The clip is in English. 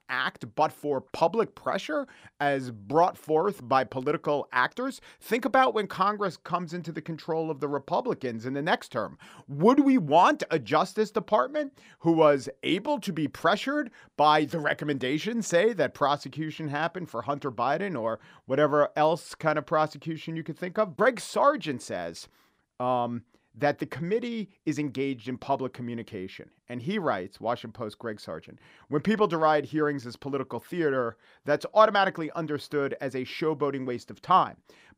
act but for public pressure as brought forth by political actors think about when Congress comes into the control of the Republicans in the next term would we want a Justice department who was able to be pressured by the recommendation say that prosecution happened for Hunter Biden, or whatever else kind of prosecution you could think of. Greg Sargent says um, that the committee is engaged in public communication. And he writes, Washington Post Greg Sargent, when people deride hearings as political theater, that's automatically understood as a showboating waste of time.